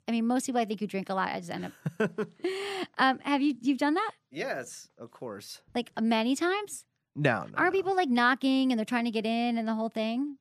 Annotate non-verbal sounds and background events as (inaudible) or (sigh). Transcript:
I mean, most people I think you drink a lot, I just end up. (laughs) um, have you? You've done that? Yes, of course. Like many times. No, no. Are no. people like knocking and they're trying to get in and the whole thing?